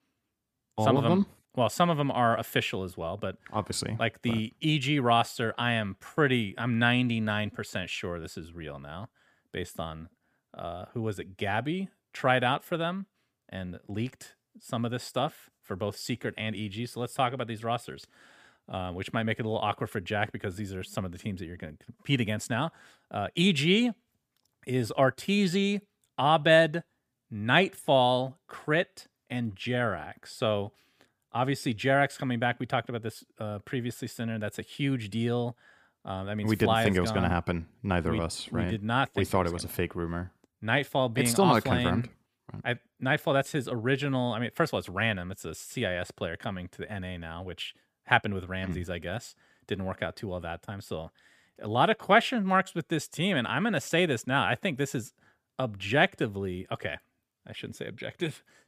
All some of them. them- well, some of them are official as well, but obviously, like the but. EG roster, I am pretty—I'm 99% sure this is real now, based on uh, who was it? Gabby tried out for them and leaked some of this stuff for both Secret and EG. So let's talk about these rosters, uh, which might make it a little awkward for Jack because these are some of the teams that you're going to compete against now. Uh, EG is Artizi, Abed, Nightfall, Crit, and Jerax. So. Obviously, Jarek's coming back. We talked about this uh, previously, Sinner. That's a huge deal. I uh, mean, we didn't think it was going to happen. Neither we, of us. Right? We did not. Think we it thought was it was gonna... a fake rumor. Nightfall being it's still off-line. not confirmed. I, Nightfall. That's his original. I mean, first of all, it's random. It's a CIS player coming to the NA now, which happened with Ramsey's, hmm. I guess didn't work out too well that time. So, a lot of question marks with this team. And I'm going to say this now. I think this is objectively okay. I shouldn't say objective.